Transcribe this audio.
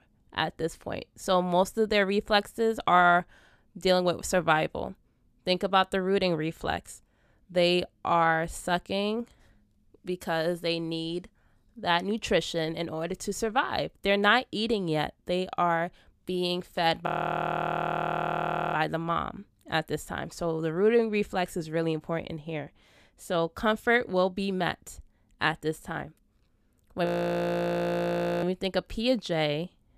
at this point. So, most of their reflexes are dealing with survival. Think about the rooting reflex. They are sucking because they need that nutrition in order to survive. They're not eating yet, they are being fed by the mom at this time. So, the rooting reflex is really important here. So, comfort will be met at this time. When we think of P and J,